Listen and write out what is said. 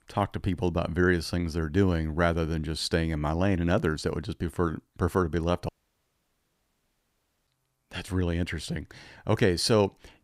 Talk to people about various things they're doing rather than just staying in my lane, and others that would just prefer prefer to be left alone. that's really interesting. Okay, so